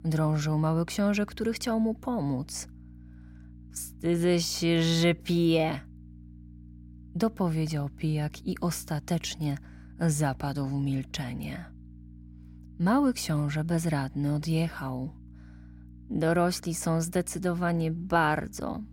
Drążył mały książę, który chciał mu pomóc. – Wstydzę się, że pije, dopowiedział pijak i ostatecznie zapadł w milczenie. Mały książę bezradny odjechał. – Dorośli są zdecydowanie bardzo,